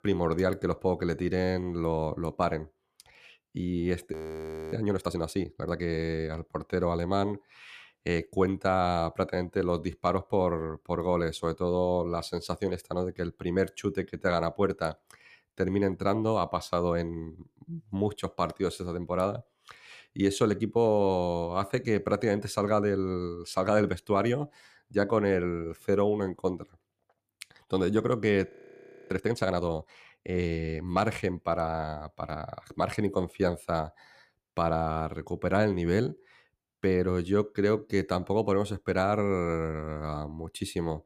primordial que los pocos que le tiren lo, lo paren. Y este año no está siendo así. La verdad que al portero alemán eh, cuenta prácticamente los disparos por, por goles, sobre todo la sensación esta ¿no? de que el primer chute que te haga la puerta termina entrando. Ha pasado en muchos partidos esa temporada. Y eso el equipo hace que prácticamente salga del, salga del vestuario ya con el 0-1 en contra. Donde yo creo que Trestegen se ha ganado eh, margen, para, para, margen y confianza para recuperar el nivel, pero yo creo que tampoco podemos esperar muchísimo.